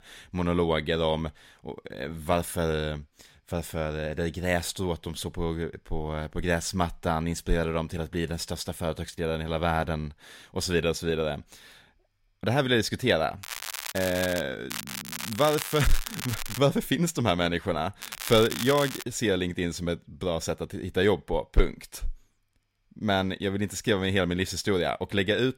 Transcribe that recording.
monologer om varför, varför det är att de så på, på, på gräsmattan, inspirerade dem till att bli den största företagsledaren i hela världen och så vidare och så vidare. Det här vill jag diskutera. Eh, varför, varför finns de här människorna? För jag ser LinkedIn som ett bra sätt att hitta jobb på, punkt. Men jag vill inte skriva mig, hela min livshistoria och lägga ut